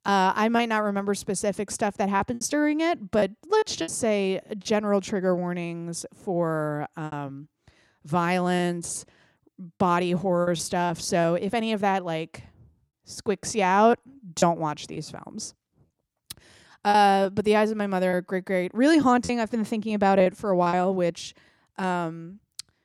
uh, I might not remember specific stuff that happens during it, but let's just say general trigger warnings for um, violence, body horror stuff. So, if any of that like squicks you out, don't watch these films uh but the eyes of my mother are great great really haunting i've been thinking about it for a while which um